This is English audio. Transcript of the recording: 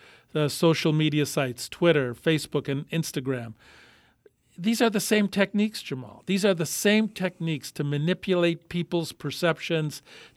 the social media sites, Twitter, Facebook, and Instagram. These are the same techniques, Jamal. These are the same techniques to manipulate people's perceptions,